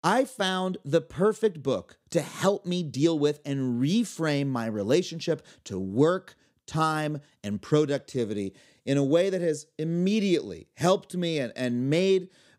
I found the perfect book to help me deal with and reframe my relationship to work, time, and productivity in a way that has immediately helped me and, and made